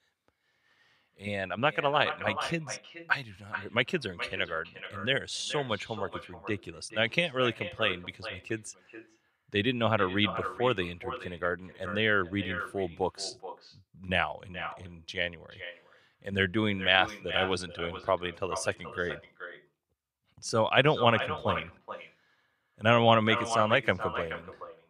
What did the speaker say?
and I'm not gonna lie, my kids. I do not. My kids are in kindergarten, and there is so much homework; it's ridiculous. Now I can't really complain because my kids. They didn't know how to read before they entered kindergarten, and they are reading full books now in, in January. And they're doing math that I wasn't doing probably until the second grade. So I don't want to complain. And I don't want to make it sound like I'm complaining,